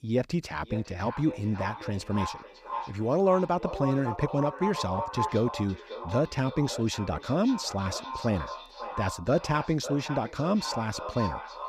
EFT tapping to help you in that transformation. If you want to learn about the planner and pick one up for yourself, just go to thetappingsolution.com/planner. That's thetappingsolution.com/planner.